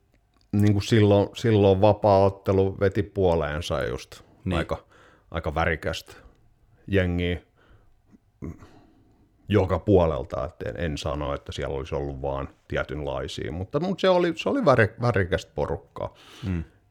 niinku silloin, silloin vapaaottelu veti puoleensa just niin. aika, aika värikästä jengiä joka puolelta. Et en, en sano, että siellä olisi ollut vain tietynlaisia, mutta, mutta se oli se oli väri, värikästä porukkaa. Mm.